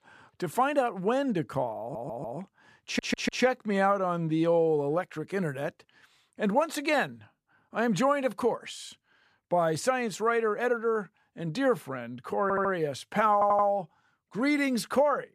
470-275-2455. To find out when to call, check me out on the old electric internet. And once again, I am joined, of course, by science writer, editor, and dear friend Corey S. Powell. Greetings, Corey.